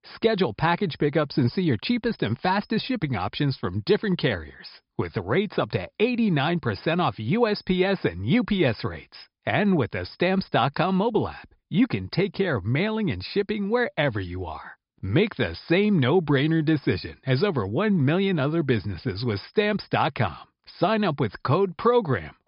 Schedule package pickups and see your cheapest and fastest shipping options from different carriers with rates up to 89% off USPS and UPS rates and with the Stamps.com mobile app. You can take care of mailing and shipping wherever you are. Make the same no brainer decision as over 1 million other businesses with Stamps.com. Sign up with Code Program